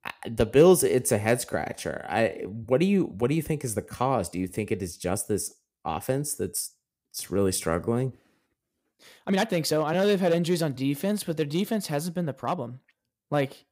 the bills it's a head scratcher i what do you what do you think is the cause do you think it is just this offense that's it's really struggling i mean i think so i know they've had injuries on defense but their defense hasn't been the problem like